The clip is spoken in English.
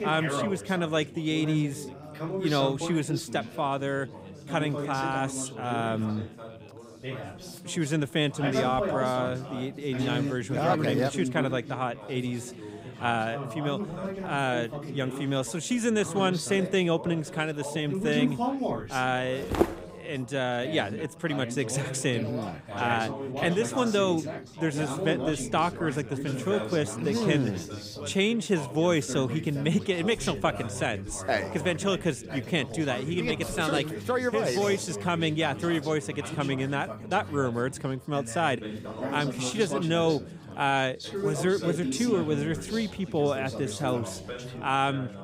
um she was kind of like the 80s you know she was in stepfather cutting class um f- she was in the phantom of the opera the 89 version with okay, robert yep. she was kind of like the hot 80s uh, female uh, young female so she's in this one same thing Opening's kind of the same thing uh and uh yeah it's pretty much the exact same mm-hmm. uh and this one though there's this this stalker is like this ventriloquist that mm. can change his voice so he can make it it makes no fucking sense because hey. ventriloquist you can't do that he can he make it sound th- like th- throw your his voice. voice is coming yeah throw your voice like it's coming in that, that room or it's coming from outside Um, because she doesn't know Uh, was there was there two or was there three people at this house um,